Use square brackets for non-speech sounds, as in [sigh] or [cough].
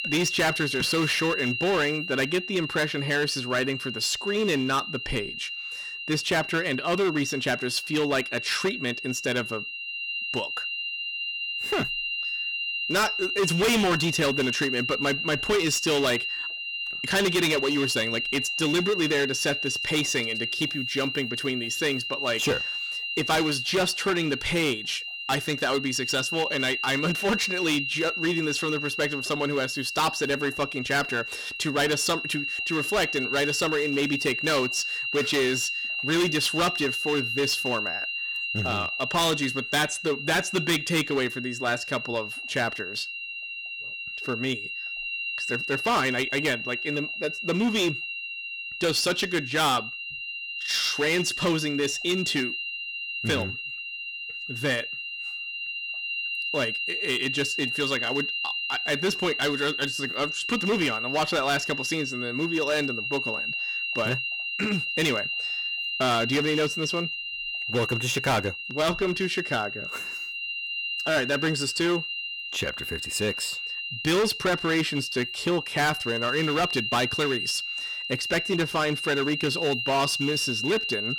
these chapters are so short and boring that I get the impression Harris is writing for the screen and not the page. This chapter and other recent chapters feel like a treatment instead of a book. Hmm. Huh. Not it's way more detailed than a treatment, but my, my point is still like kind of getting at what you were saying. Like it's deliberately there to set this pacing and to keep you jumping between these things. But like sure. if I was just turning the page, I think that would be successful. And I, I'm unfortunately ju- reading this from the perspective of someone who has to stops at every fucking chapter to write a sum to, to reflect and write a summary and maybe take notes, which is really disruptive for this format uh apologies but that's the that's the big takeaway for these last couple of chapters for me because they're, they're fine i again like in the that's the movie does such a good job transposing this into film mm-hmm. that like it, it just it feels like i would I, at this point i would i just like i'll just put the movie on and watch that last couple of scenes and the movie will end and the book will end but yeah. [clears throat] anyway uh do you have any notes in on this one welcome to chicago welcome to chicago all right that brings us to chapter 56 bill's preparations to kill catherine are interrupted by clarice expecting to find frederica's old boss mrs lipton